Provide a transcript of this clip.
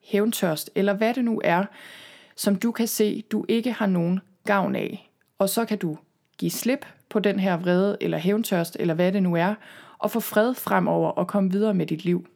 hævntørst eller hvad det nu er som du kan se, du ikke har nogen gavn af. Og så kan du give slip på den her vrede eller hævntørst eller hvad det nu er, og få fred fremover og komme videre med dit liv.